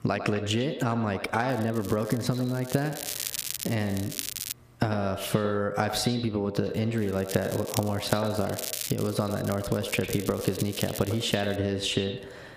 like legit i'm like i had never broken something like that and uh for i've seen people with the injury like that omar salazar it was on that Northwest trip. He broke his kneecap, but he shattered his shit